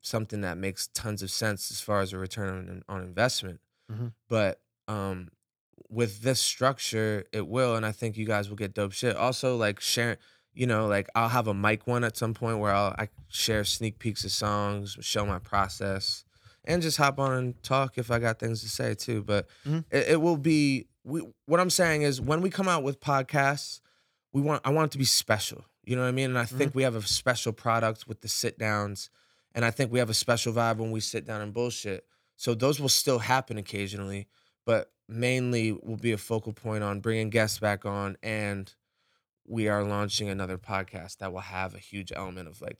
something that makes tons of sense as far as a return on investment mm-hmm. but um with this structure it will and i think you guys will get dope shit also like sharing you know like i'll have a mic one at some point where i'll I share sneak peeks of songs show my process and just hop on and talk if i got things to say too but mm-hmm. it, it will be we, what i'm saying is when we come out with podcasts we want i want it to be special you know what i mean and i mm-hmm. think we have a special product with the sit downs and i think we have a special vibe when we sit down and bullshit so those will still happen occasionally but mainly will be a focal point on bringing guests back on and we are launching another podcast that will have a huge element of